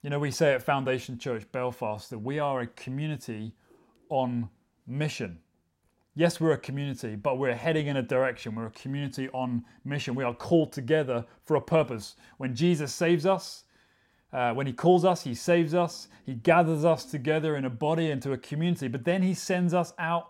You know, we say at Foundation Church Belfast that we are a community on mission. Yes, we're a community, but we're heading in a direction. We're a community on mission. We are called together for a purpose. When Jesus saves us, uh, when He calls us, He saves us. He gathers us together in a body into a community, but then He sends us out